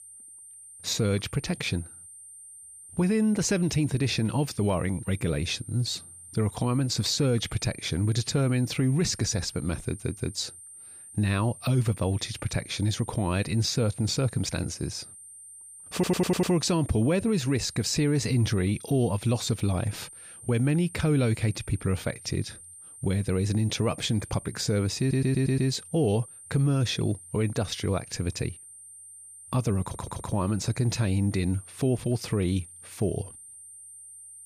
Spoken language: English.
Surge protection. Within the 17th edition of the wiring regulations, the requirements of surge protection were determined through risk assessment methods. Now, overvoltage protection is required in certain circumstances. For example, where there is risk of serious injury or of loss of life, where many co located people are affected, where there is an interruption to public services or commercial or industrial activity. Other requirements are contained in 4434.